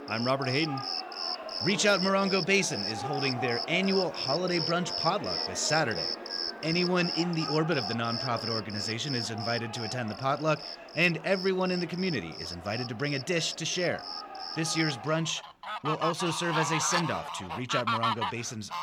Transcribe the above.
I'm Robert Hayden. Reach Out Morongo Basin is holding their annual holiday brunch potluck this Saturday. Anyone in the orbit of the nonprofit organization is invited to attend the potluck, and everyone in the community is invited to bring a dish to share. This year's brunch will also serve as a send off to Reach Out Morongo Basin's